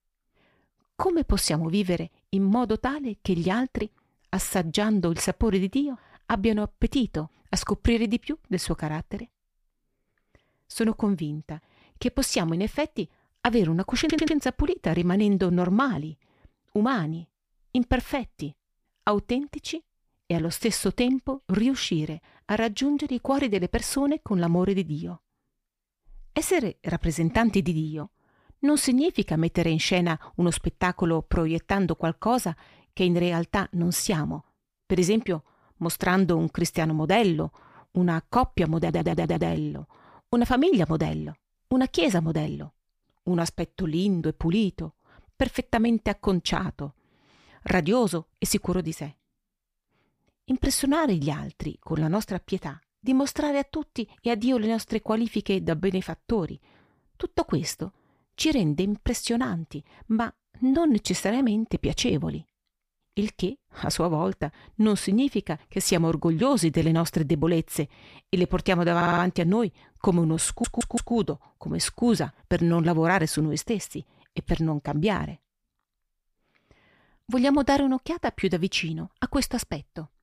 Come possiamo vivere in modo tale che gli altri, assaggiando il sapore di Dio, abbiano appetito a scoprire di più del suo carattere? Sono convinta che possiamo, in effetti, avere una coscienza pulita rimanendo normali umani, imperfetti, autentici e allo stesso tempo riuscire a raggiungere i cuori delle persone con l'amore di Dio. Essere rappresentanti di Dio non significa mettere in scena uno spettacolo proiettando qualcosa che in realtà non siamo, per esempio mostrando un cristiano modello, una coppia modello, una famiglia modello, una chiesa modello, un aspetto lindo e pulito, perfettamente acconciato radioso e sicuro di sé. Impressionare gli altri con la nostra pietà, dimostrare a tutti e a Dio le nostre qualifiche da benefattori, tutto questo ci rende impressionanti, ma non necessariamente piacevoli. Il che, a sua volta, non significa che siamo orgogliosi delle nostre debolezze e le portiamo davanti a noi come uno scudo, come scusa per non lavorare su noi stessi e per non cambiare. Vogliamo dare un'occhiata più da vicino a questo aspetto